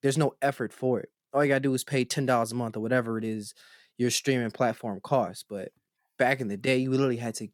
There's no effort for it. All you gotta do is pay ten dollars a month or whatever it is your streaming platform costs. But back in the day, you literally had to